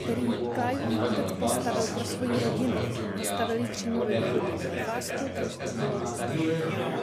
který Clive'ův otec postavil pro svoji rodinu. Postavil ji přímo ve východním Belfastu, takže to bylo vlastně takové